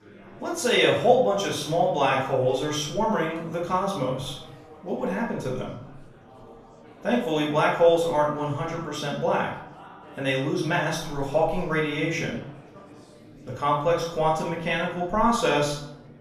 Let's say a whole bunch of small black holes are swarming the cosmos. What would happen to them? Thankfully, black holes aren't 100% black, and they lose mass through Hawking radiation, the complex quantum mechanical process